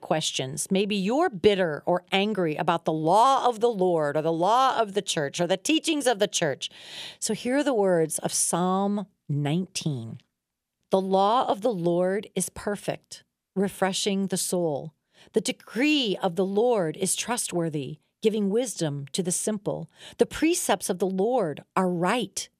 questions. Maybe you're bitter or angry about the law of the Lord or the law of the church or the teachings of the church. So here are the words of Psalm 19 The law of the Lord is perfect, refreshing the soul. The decree of the Lord is trustworthy, giving wisdom to the simple. The precepts of the Lord are right,